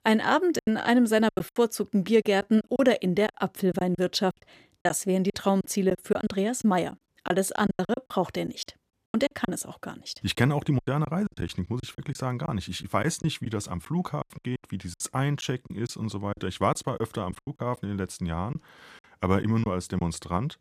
Ein Abend in einem seiner bevorzugten Biergärten oder in der Apfelweinwirtschaft, das wären die Traumziele für Andreas Meyer. Alles andere braucht er nicht. Und er kann es auch gar nicht. Ich kenne auch die moderne Reisetechnik, muss ich wirklich sagen, gar nicht. Ich weiß nicht, wie das am Flughafen geht, wie dieses Einchecken ist und so weiter. Ich war zwar öfter am Flughafen in den letzten Jahren, aber immer nur als Demonstrant.